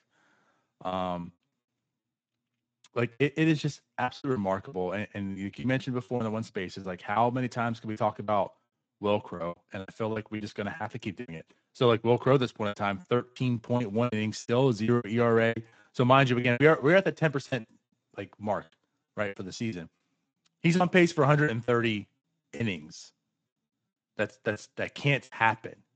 um like it, it is just absolutely remarkable, and, and like you mentioned before, in the one space is like how many times can we talk about Will Crow? And I feel like we're just gonna have to keep doing it. So like Will Crow, this point in time, thirteen point one innings, still zero ERA. So mind you, again, we are we're at that ten percent like mark right for the season. He's on pace for one hundred and thirty innings. That's that's that can't happen.